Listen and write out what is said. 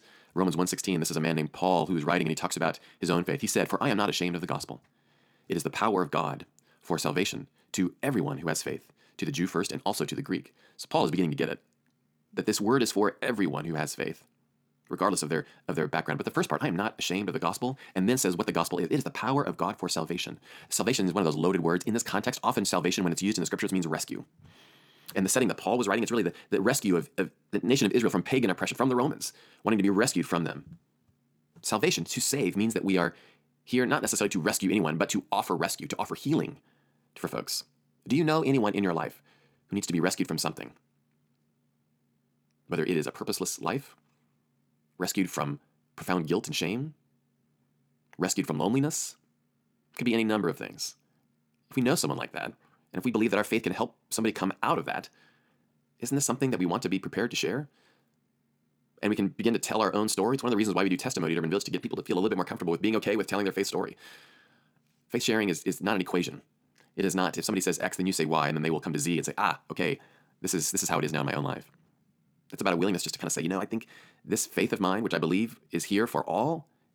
romans 1:16 this is a man named paul who is writing and he talks about his own faith he said for i am not ashamed of the gospel it is the power of god for salvation to everyone who has faith to the jew first and also to the greek so paul is beginning to get it that this word is for everyone who has faith Regardless of their of their background. But the first part, I am not ashamed of the gospel, and then says what the gospel is. It is the power of God for salvation. Salvation is one of those loaded words in this context. Often salvation, when it's used in the scriptures, means rescue. And the setting that Paul was writing, it's really the the rescue of, of the nation of Israel from pagan oppression, from the Romans, wanting to be rescued from them. Salvation to save means that we are. Here, not necessarily to rescue anyone, but to offer rescue, to offer healing for folks. Do you know anyone in your life who needs to be rescued from something? Whether it is a purposeless life, rescued from profound guilt and shame, rescued from loneliness, could be any number of things. If we know someone like that, and if we believe that our faith can help somebody come out of that, isn't this something that we want to be prepared to share? And we can begin to tell our own story. It's one of the reasons why we do testimony at Urban Village to get people to feel a little bit more comfortable with being okay with telling their faith story. Faith sharing is, is not an equation. It is not, if somebody says X, then you say Y, and then they will come to Z and say, ah, okay. This is, this is how it is now in my own life. It's about a willingness just to kind of say, you know, I think this faith of mine, which I believe is here for all,